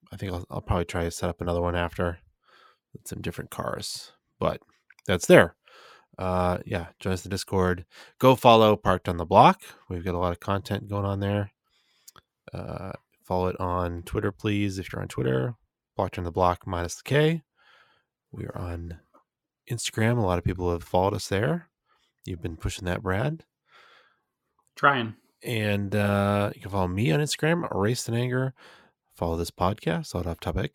I think I'll, I'll probably try to set up another one after with some different cars. But that's there. Uh, yeah, join us in the Discord. Go follow Parked on the Block. We've got a lot of content going on there. Uh, follow it on Twitter, please. If you're on Twitter, Blocked on the Block minus the K. We are on Instagram. A lot of people have followed us there. You've been pushing that, Brad. Trying. And, uh, you can follow me on Instagram, Race and Anger. Follow this podcast, Out Off Topic,